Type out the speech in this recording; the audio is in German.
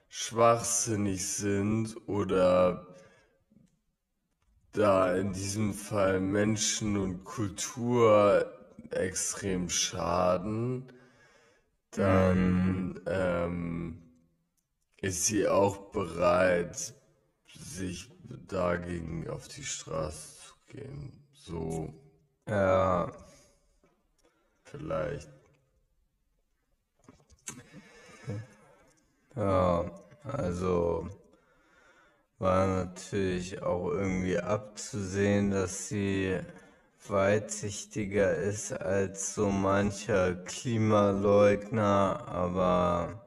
schwachsinnig sind oder da in diesem Fall Menschen und Kultur extrem schaden, dann mhm. ähm, ist sie auch bereit, sich dagegen auf die Straße zu gehen. So. Ja. Vielleicht. Ja, also war Natürlich auch irgendwie abzusehen, dass sie weitsichtiger ist als so mancher Klimaleugner, aber